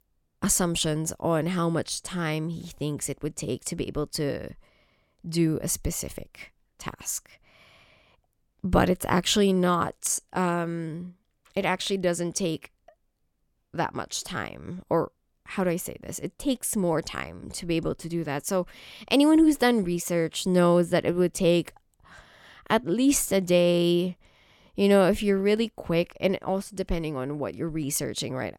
assumptions on how much time he thinks it would take to be able to do a specific task. But it's actually not, um, it actually doesn't take that much time. Or how do I say this? It takes more time to be able to do that. So, anyone who's done research knows that it would take at least a day, you know, if you're really quick, and also depending on what you're researching, right?